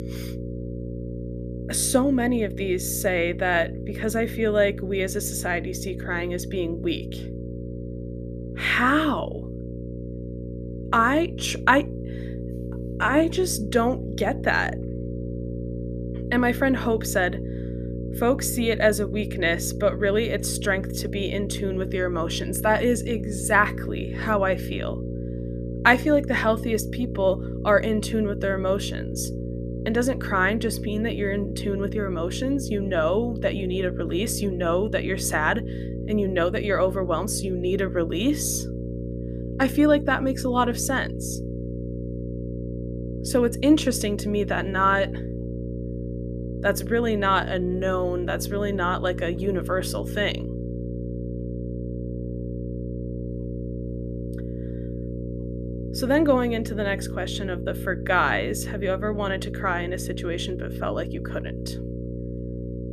so many of these say that because i feel like we as a society see crying as being weak how i tr- i i just don't get that and my friend hope said Folks see it as a weakness, but really it's strength to be in tune with your emotions. That is exactly how I feel. I feel like the healthiest people are in tune with their emotions. And doesn't crying just mean that you're in tune with your emotions? You know that you need a release, you know that you're sad, and you know that you're overwhelmed, so you need a release? I feel like that makes a lot of sense. So it's interesting to me that not. That's really not a known. That's really not like a universal thing. So then going into the next question of the for guys, have you ever wanted to cry in a situation but felt like you couldn't?